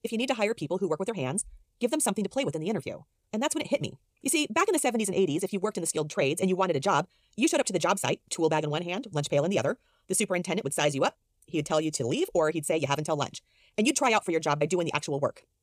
if you need to hire people who work with their hands, give them something to play with in the interview. And that's when it hit me. You see, back in the 70s and 80s, if you worked in the skilled trades and you wanted a job, you showed up to the job site, tool bag in one hand, lunch pail in the other. The superintendent would size you up. He'd tell you to leave, or he'd say you have until lunch. And you'd try out for your job by doing the actual work,